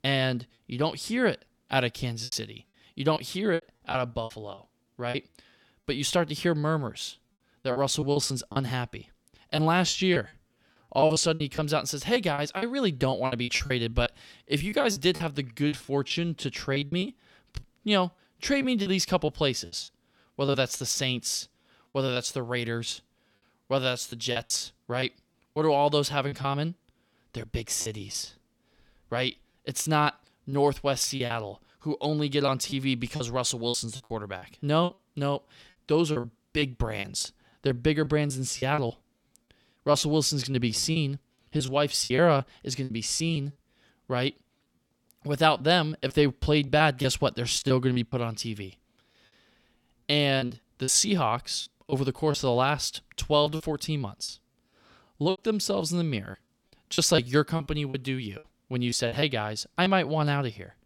And you don't hear it out of Kansas City. You don't hear it out of Buffalo, right? But you start to hear murmurs that Russell Wilson's unhappy. And last year, all of a sudden he comes out and says, Hey guys, I really don't want to be traded, but if you guys did have the good fortune to trade me, you know, trade me to these couple places, whether that's the Saints, whether that's the Raiders, whether that's the Jets, right? What do all those have in common? They're big cities, right? It's not Northwest Seattle who only get on TV because Russell Wilson's the quarterback. No, no. Those are big brands. They're bigger brands than Seattle. Russell Wilson's going to be seen. His wife, Sierra, is going to be seen, right? Without them, if they played bad, guess what? They're still going to be put on TV. And the Seahawks, over the course of the last 12 to 14 months, looked themselves in the mirror. Just like your company would do you when you said, hey guys, I might want out of here.